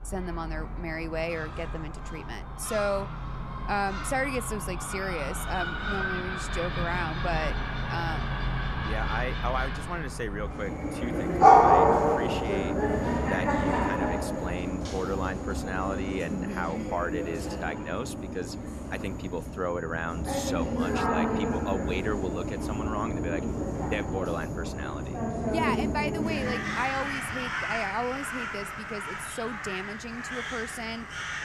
send them on their merry way or get them into treatment so um sorry to get so like serious um normally we just joke around but um yeah i oh i just wanted to say real quick two things Malls. i appreciate that you kind of explain borderline personality and how hard it is to diagnose because i think people throw it around so much like people a waiter will look at someone wrong and they'll be like they have borderline personality yeah and by the way like i always hate i always hate this because it's so damaging to a person